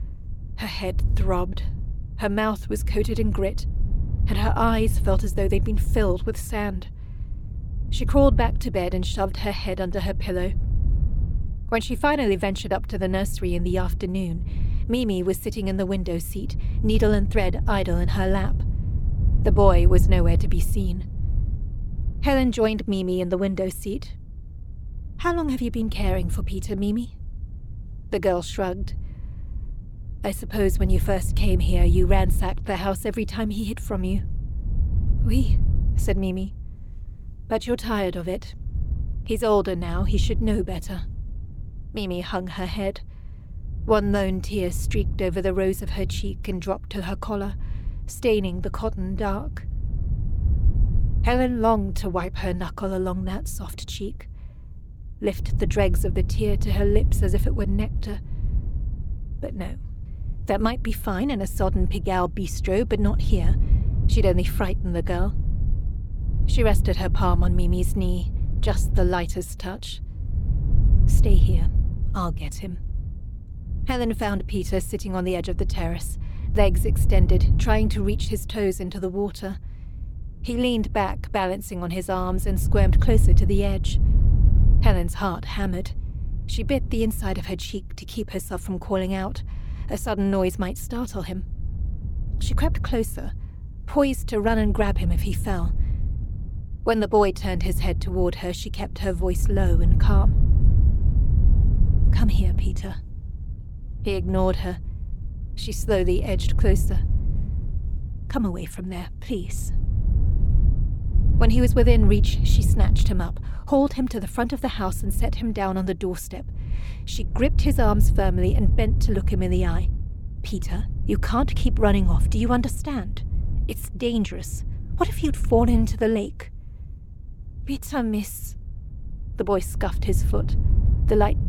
Her head throbbed. Her mouth was coated in grit, and her eyes felt as though they'd been filled with sand. She crawled back to bed and shoved her head under her pillow. When she finally ventured up to the nursery in the afternoon, Mimi was sitting in the window seat, needle and thread idle in her lap. The boy was nowhere to be seen. Helen joined Mimi in the window seat. How long have you been caring for Peter, Mimi? The girl shrugged. I suppose when you first came here, you ransacked the house every time he hid from you. We, oui, said Mimi. But you're tired of it. He's older now, he should know better. Mimi hung her head. One lone tear streaked over the rose of her cheek and dropped to her collar, staining the cotton dark. Helen longed to wipe her knuckle along that soft cheek, lift the dregs of the tear to her lips as if it were nectar. But no. That might be fine in a sodden pigal bistro, but not here. She'd only frighten the girl. She rested her palm on Mimi's knee, just the lightest touch. Stay here. I'll get him. Helen found Peter sitting on the edge of the terrace, legs extended, trying to reach his toes into the water. He leaned back, balancing on his arms, and squirmed closer to the edge. Helen's heart hammered. She bit the inside of her cheek to keep herself from calling out a sudden noise might startle him She crept closer, poised to run and grab him if he fell When the boy turned his head toward her she kept her voice low and calm Come here, Peter! He ignored her She slowly edged closer Come away from there, please. When he was within reach, she snatched him up, hauled him to the front of the house, and set him down on the doorstep. She gripped his arms firmly and bent to look him in the eye. Peter, you can't keep running off. Do you understand? It's dangerous. What if you'd fallen into the lake? Bitter, miss. The boy scuffed his foot. The light